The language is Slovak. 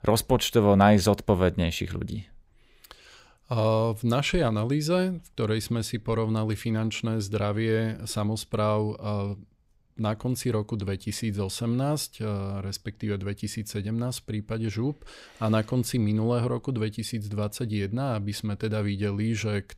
rozpočtovo najzodpovednejších ľudí. V našej analýze, v ktorej sme si porovnali finančné zdravie samozpráv na konci roku 2018, respektíve 2017 v prípade žúb a na konci minulého roku 2021, aby sme teda videli, že